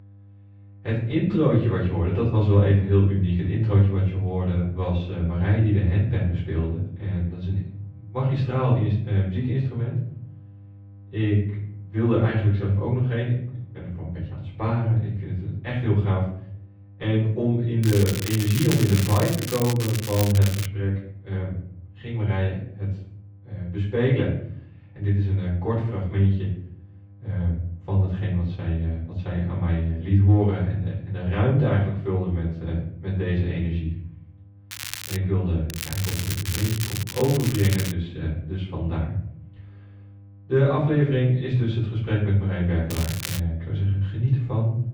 Het introotje wat je hoorde, dat was wel even heel uniek. Het introotje wat je hoorde was uh, Marije die de handpan bespeelde. En dat is een magistraal in, uh, muziekinstrument. Ik... Ik wilde er eigenlijk zelf ook nog heen. Ik ben er voor een beetje aan het sparen. Ik vind het een, echt heel gaaf. En om in de energie, om in de vibe te komen van het gesprek, um, ging Marije het uh, bespelen. En dit is een uh, kort fragmentje uh, van hetgeen wat zij, uh, wat zij aan mij uh, liet horen. En de, en de ruimte eigenlijk vulde met, uh, met deze energie. En ik wilde kijken of ik het een beetje kon overbrengen. Dus, uh, dus vandaar. De aflevering is dus het gesprek met Marie Berkelaar. Eh, ik zou zeggen, geniet ervan.